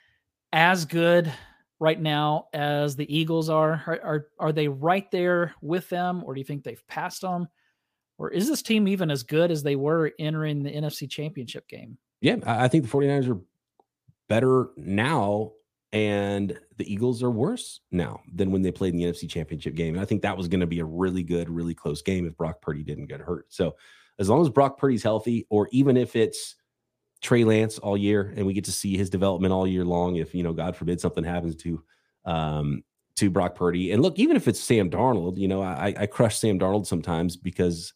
as good right now as the Eagles are? Are, are? are they right there with them, or do you think they've passed them? Or is this team even as good as they were entering the NFC championship game? Yeah. I think the 49ers are better now. And the Eagles are worse now than when they played in the NFC Championship game. And I think that was going to be a really good, really close game if Brock Purdy didn't get hurt. So, as long as Brock Purdy's healthy, or even if it's Trey Lance all year, and we get to see his development all year long, if you know, God forbid something happens to, um, to Brock Purdy. And look, even if it's Sam Darnold, you know, I, I crush Sam Darnold sometimes because